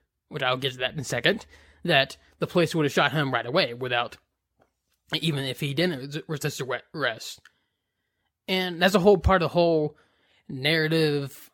which I'll get to that in a second, that the police would have shot him right away without, even if he didn't resist arrest and that's a whole part of the whole narrative